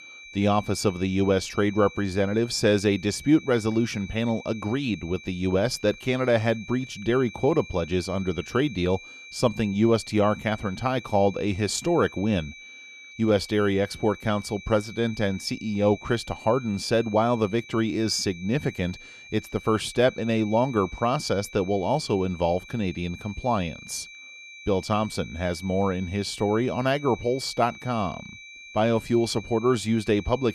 The Office of the U.S. Trade Representative says a dispute resolution panel agreed with the U.S. that Canada had breached dairy quota pledges under the trade deal, something USTR Catherine Tai called a historic win. U.S. Dairy Export Council President and CEO Chris Harden said while the victory is significant, it's the first step in a longer process that will also involve Canadian compliance. Bill Thompson has more in his story on agripulse.com. Biofuel supporters used a public